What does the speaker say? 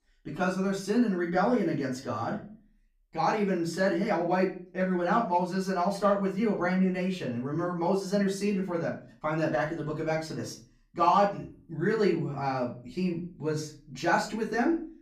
because of their sin and rebellion against God. God even said, Hey, I'll wipe everyone out, Moses, and I'll start with you, a brand new nation. And remember, Moses interceded for them. Find that back in the book of Exodus. God really, uh, he was just with them